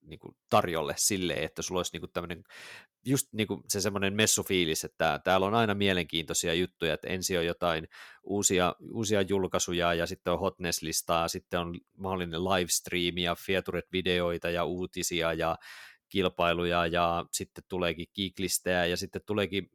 tarjolle sille, että sulla olisi just semmoinen messufiilis, että täällä on aina mielenkiintoisia juttuja, että ensin on jotain uusia, uusia julkaisuja ja sitten on hotness-listaa, sitten on mahdollinen livestream ja videoita ja uutisia ja kilpailuja ja sitten tuleekin giglistejä ja sitten tuleekin